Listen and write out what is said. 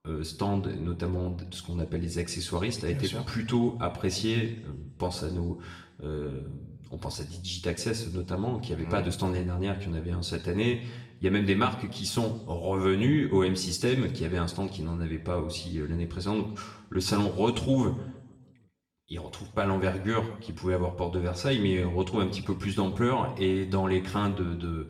euh, stands, notamment ce qu'on appelle les accessoiristes, a Bien été sûr. plutôt apprécié. Euh, pense à nos, euh, on pense à Digit Access, notamment, qui n'avait mmh. pas de stand l'année dernière, qui en avait un cette année. Il y a même des marques qui sont revenues au M-System, qui avait un stand qui n'en avait pas aussi euh, l'année précédente. Donc le salon retrouve. Il ne retrouve pas l'envergure qu'il pouvait avoir Porte de Versailles, mais il retrouve un petit peu plus d'ampleur. Et dans les crins de, de,